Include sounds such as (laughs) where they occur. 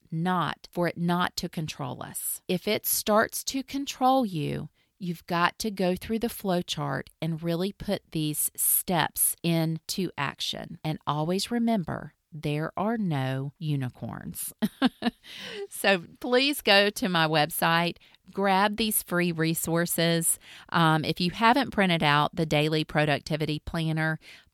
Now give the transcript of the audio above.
not for it not to control us. If it starts to control you, you've got to go through the flowchart and really put these steps into action and always remember there are no unicorns. (laughs) so please go to my website, grab these free resources. Um, if you haven't printed out the daily productivity planner,